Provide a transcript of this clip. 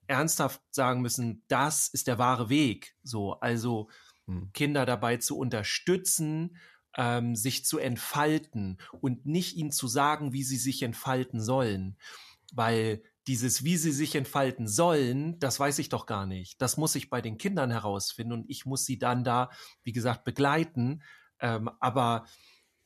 ernsthaft sagen müssen, das ist der wahre Weg. So, also hm. Kinder dabei zu unterstützen, ähm, sich zu entfalten und nicht ihnen zu sagen, wie sie sich entfalten sollen, weil dieses, wie sie sich entfalten sollen, das weiß ich doch gar nicht. Das muss ich bei den Kindern herausfinden und ich muss sie dann da, wie gesagt, begleiten. Ähm, aber